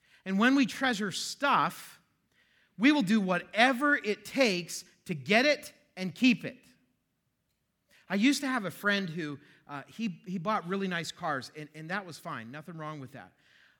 And when we treasure stuff, we will do whatever it takes to get it and keep it. I used to have a friend who. Uh, he He bought really nice cars and, and that was fine. nothing wrong with that.